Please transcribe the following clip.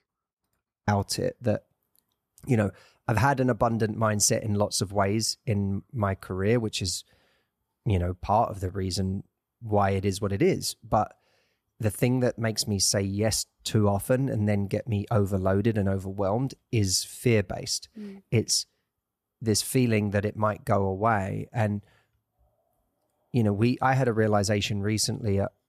Out it that, you know, I've had an abundant mindset in lots of ways in my career, which is, you know, part of the reason why it is what it is. But the thing that makes me say yes too often and then get me overloaded and overwhelmed is fear based. Mm. It's, this feeling that it might go away. And, you know, we I had a realization recently at